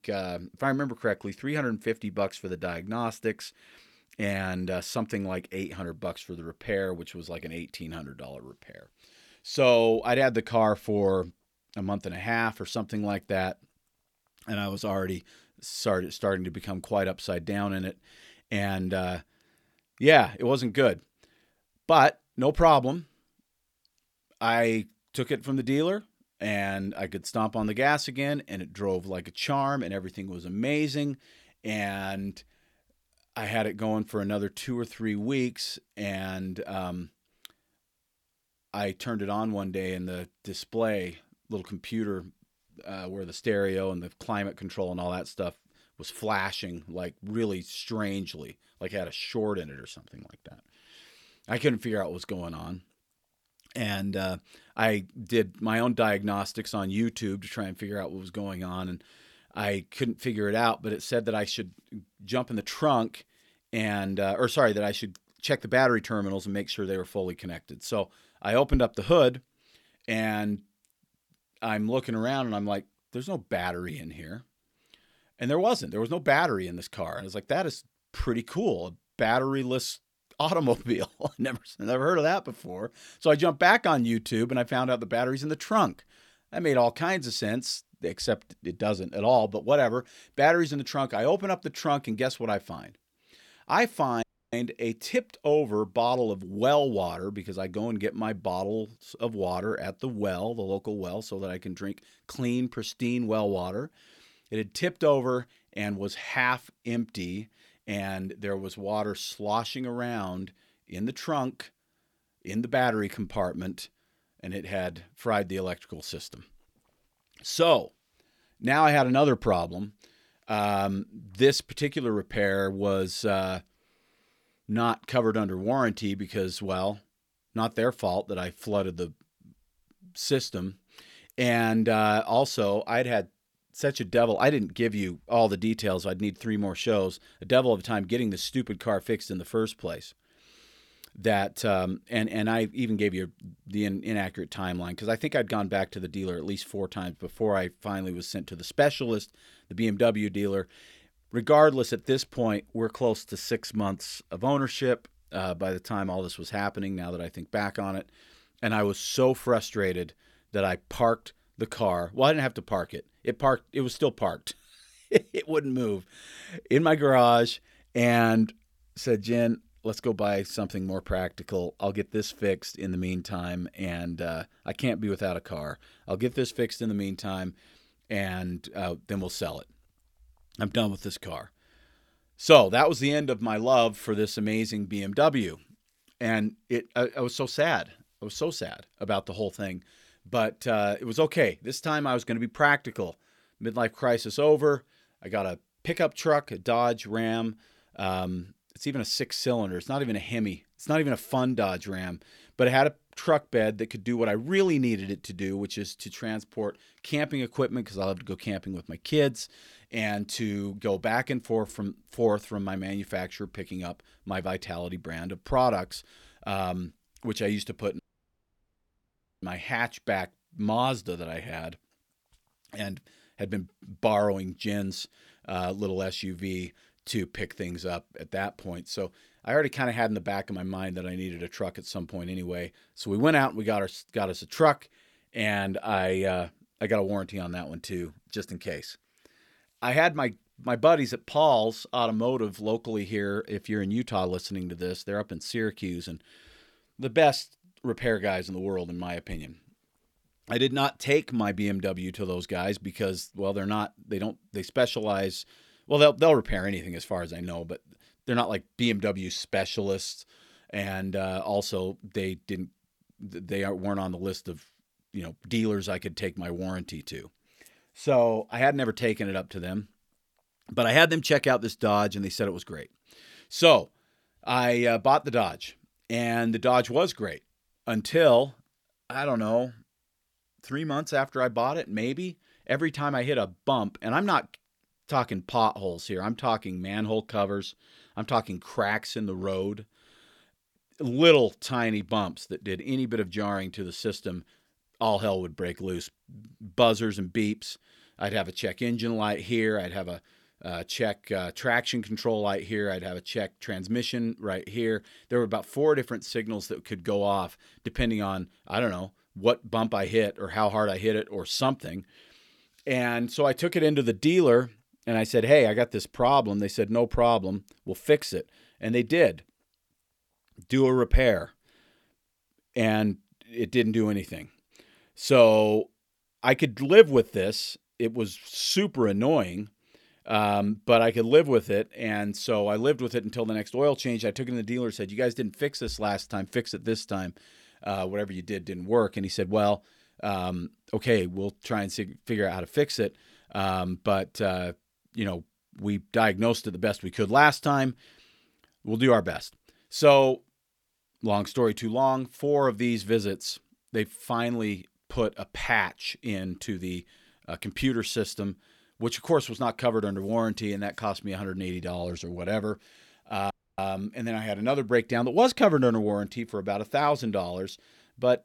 uh, if i remember correctly 350 bucks for the diagnostics and uh, something like 800 bucks for the repair which was like an 1800 dollar repair so I'd had the car for a month and a half or something like that. And I was already started starting to become quite upside down in it. And uh, yeah, it wasn't good, but no problem. I took it from the dealer and I could stomp on the gas again and it drove like a charm and everything was amazing. And I had it going for another two or three weeks and, um, I turned it on one day, and the display, little computer uh, where the stereo and the climate control and all that stuff was flashing like really strangely, like it had a short in it or something like that. I couldn't figure out what was going on, and uh, I did my own diagnostics on YouTube to try and figure out what was going on, and I couldn't figure it out. But it said that I should jump in the trunk, and uh, or sorry, that I should check the battery terminals and make sure they were fully connected. So. I opened up the hood and I'm looking around and I'm like, there's no battery in here. And there wasn't. There was no battery in this car. And I was like, that is pretty cool. A batteryless automobile. I never never heard of that before. So I jumped back on YouTube and I found out the batteries in the trunk. That made all kinds of sense, except it doesn't at all, but whatever. Batteries in the trunk. I open up the trunk and guess what I find? I find a tipped over bottle of well water because I go and get my bottles of water at the well, the local well, so that I can drink clean, pristine well water. It had tipped over and was half empty, and there was water sloshing around in the trunk, in the battery compartment, and it had fried the electrical system. So now I had another problem. Um, this particular repair was. Uh, not covered under warranty because well not their fault that I flooded the system and uh, also I'd had such a devil I didn't give you all the details I'd need three more shows a devil of a time getting the stupid car fixed in the first place that um, and and I even gave you the in, inaccurate timeline because I think I'd gone back to the dealer at least four times before I finally was sent to the specialist the BMW dealer regardless at this point we're close to six months of ownership uh, by the time all this was happening now that I think back on it and I was so frustrated that I parked the car well I didn't have to park it it parked it was still parked it wouldn't move in my garage and said Jen let's go buy something more practical I'll get this fixed in the meantime and uh, I can't be without a car I'll get this fixed in the meantime and uh, then we'll sell it I'm done with this car so that was the end of my love for this amazing BMW and it I, I was so sad I was so sad about the whole thing but uh, it was okay this time I was going to be practical midlife crisis over I got a pickup truck a dodge Ram um, it's even a six cylinder it's not even a hemi it's not even a fun Dodge Ram, but it had a truck bed that could do what I really needed it to do, which is to transport camping equipment because I love to go camping with my kids, and to go back and forth from forth from my manufacturer picking up my Vitality brand of products, um, which I used to put in my hatchback Mazda that I had, and had been borrowing Jen's uh, little SUV to pick things up at that point. So. I already kind of had in the back of my mind that I needed a truck at some point anyway. So we went out and we got, our, got us a truck and I uh, I got a warranty on that one too, just in case. I had my, my buddies at Paul's Automotive locally here, if you're in Utah listening to this, they're up in Syracuse and the best repair guys in the world, in my opinion. I did not take my BMW to those guys because, well, they're not, they don't, they specialize. Well, they'll, they'll repair anything as far as I know, but They're not like BMW specialists, and uh, also they didn't—they weren't on the list of you know dealers I could take my warranty to. So I had never taken it up to them, but I had them check out this Dodge, and they said it was great. So I uh, bought the Dodge, and the Dodge was great until I don't know three months after I bought it. Maybe every time I hit a bump, and I'm not. Talking potholes here. I'm talking manhole covers. I'm talking cracks in the road. Little tiny bumps that did any bit of jarring to the system, all hell would break loose. B- buzzers and beeps. I'd have a check engine light here. I'd have a uh, check uh, traction control light here. I'd have a check transmission right here. There were about four different signals that could go off depending on, I don't know, what bump I hit or how hard I hit it or something. And so I took it into the dealer. And I said, "Hey, I got this problem." They said, "No problem. We'll fix it." And they did. Do a repair, and it didn't do anything. So I could live with this. It was super annoying, um, but I could live with it. And so I lived with it until the next oil change. I took it to the dealer. And said, "You guys didn't fix this last time. Fix it this time." Uh, whatever you did didn't work. And he said, "Well, um, okay. We'll try and figure out how to fix it, um, but." Uh, you know, we diagnosed it the best we could last time. We'll do our best. So, long story too long. Four of these visits, they finally put a patch into the uh, computer system, which of course was not covered under warranty, and that cost me 180 dollars or whatever. um And then I had another breakdown that was covered under warranty for about a thousand dollars, but